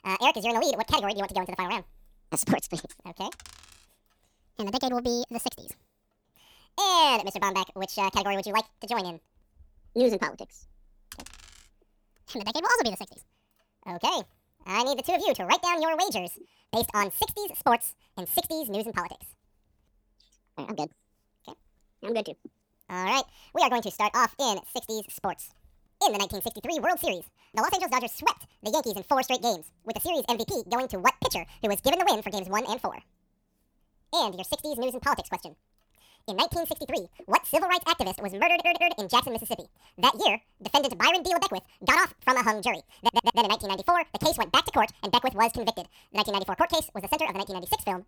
uh eric as you're in the lead what category do you want to go into the final round uh, sports, please. Okay. And the decade will be the 60s. And, Mr. Bombeck, which uh, category would you like to join in? News and politics. Okay. And the decade will also be the 60s. Okay. I need the two of you to write down your wagers based on 60s sports and 60s news and politics. All right, I'm good. Okay. I'm good too. All right. We are going to start off in 60s sports. In the 1963 World Series, the Los Angeles Dodgers swept the Yankees in four straight games. With the series MVP going to what pitcher who was given the win for games 1 and 4? And your 60s news and politics question. In nineteen sixty three, what civil rights activist was murdered in Jackson, Mississippi? That year, defendant Byron D. La Beckwith got off from a hung jury. Then in nineteen ninety-four, the case went back to court and Beckwith was convicted. The nineteen ninety four court case was the center of the nineteen ninety six film